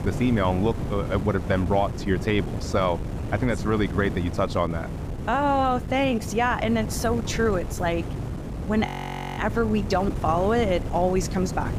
this email and look uh, at what it then brought to your table. So great. I think that's really great that you touch on that. Oh, thanks. Yeah. And it's so true. It's like whenever we don't follow it, it always comes back